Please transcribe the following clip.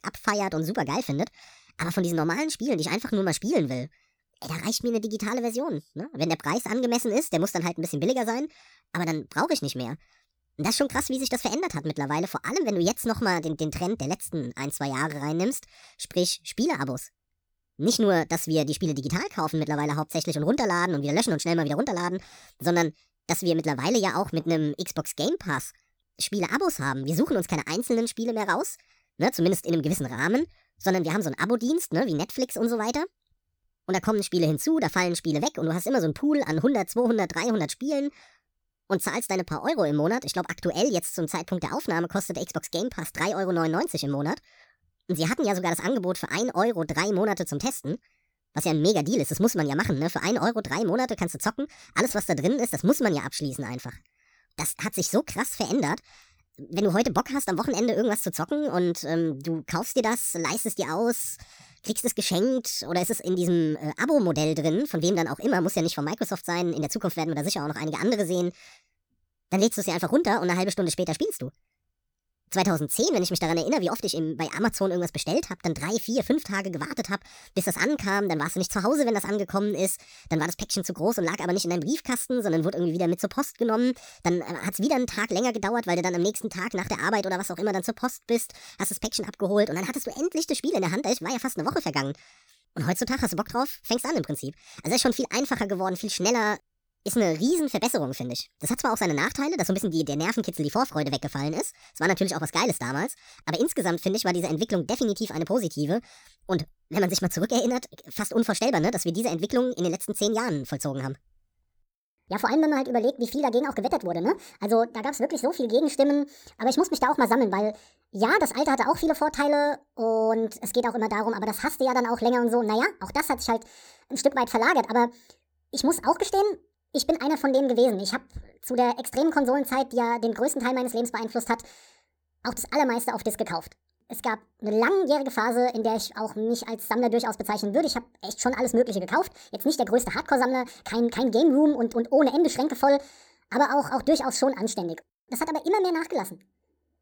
abfeiert und super geil findet. Aber von diesen normalen Spielen, die ich einfach nur mal spielen will, ey, da reicht mir eine digitale Version. Ne? Wenn der Preis angemessen ist, der muss dann halt ein bisschen billiger sein. Aber dann brauche ich nicht mehr. Und das ist schon krass, wie sich das verändert hat mittlerweile. Vor allem, wenn du jetzt noch mal den, den Trend der letzten ein zwei Jahre reinnimmst. Sprich Spieleabos. Nicht nur, dass wir die Spiele digital kaufen mittlerweile hauptsächlich und runterladen und wieder löschen und schnell mal wieder runterladen, sondern dass wir mittlerweile ja auch mit einem Xbox Game Pass Spieleabos haben. Wir suchen uns keine einzelnen Spiele mehr raus, ne zumindest in einem gewissen Rahmen, sondern wir haben so einen Abo-Dienst, ne wie Netflix und so weiter. Und da kommen Spiele hinzu, da fallen Spiele weg und du hast immer so ein Pool an 100, 200, 300 Spielen und zahlst deine paar Euro im Monat. Ich glaube aktuell jetzt zum Zeitpunkt der Aufnahme kostet der Xbox Game Pass 3,99 Euro im Monat. Und sie hatten ja sogar das Angebot für 1 Euro drei Monate zum Testen. Was ja ein mega Deal ist, das muss man ja machen, ne. Für 1 Euro drei Monate kannst du zocken. Alles, was da drin ist, das muss man ja abschließen einfach. Das hat sich so krass verändert. Wenn du heute Bock hast, am Wochenende irgendwas zu zocken und ähm, du kaufst dir das, leistest dir aus kriegst es geschenkt oder ist es in diesem äh, Abo-Modell drin von wem dann auch immer muss ja nicht von Microsoft sein in der Zukunft werden wir da sicher auch noch einige andere sehen dann legst du es ja einfach runter und eine halbe Stunde später spielst du 2010 wenn ich mich daran erinnere wie oft ich eben bei Amazon irgendwas bestellt habe dann drei vier fünf Tage gewartet habe bis das ankam dann warst du nicht zu Hause wenn das angekommen ist dann war das Päckchen zu groß und lag aber nicht in deinem Briefkasten, sondern wurde irgendwie wieder mit zur Post genommen. Dann hat es wieder einen Tag länger gedauert, weil du dann am nächsten Tag nach der Arbeit oder was auch immer dann zur Post bist, hast das Päckchen abgeholt und dann hattest du endlich das Spiel in der Hand. ist war ja fast eine Woche vergangen. Und heutzutage hast du Bock drauf, fängst an im Prinzip. Also ist schon viel einfacher geworden, viel schneller. Ist eine Riesenverbesserung, finde ich. Das hat zwar auch seine Nachteile, dass so ein bisschen die, der Nervenkitzel, die Vorfreude weggefallen ist. Es war natürlich auch was Geiles damals. Aber insgesamt, finde ich, war diese Entwicklung definitiv eine positive. Und wenn man sich mal zurückerinnert, fast unvorstellbar, ne, dass wir diese Entwicklung in den letzten zehn Jahren vollzogen haben. Ja, vor allem, wenn man halt überlegt, wie viel dagegen auch gewettert wurde. ne? Also, da gab es wirklich so viel Gegenstimmen. Aber ich muss mich da auch mal sammeln, weil. Ja, das Alte hatte auch viele Vorteile, und es geht auch immer darum, aber das hast du ja dann auch länger und so. Naja, auch das hat sich halt ein Stück weit verlagert, aber ich muss auch gestehen, ich bin einer von denen gewesen. Ich habe zu der extremen Konsolenzeit, die ja den größten Teil meines Lebens beeinflusst hat, auch das Allermeiste auf Disk gekauft. Es gab eine langjährige Phase, in der ich auch mich als Sammler durchaus bezeichnen würde. Ich habe echt schon alles Mögliche gekauft. Jetzt nicht der größte Hardcore-Sammler, kein, kein Game Room und, und ohne Ende Schränke voll, aber auch, auch durchaus schon anständig. Das hat aber immer mehr nachgelassen.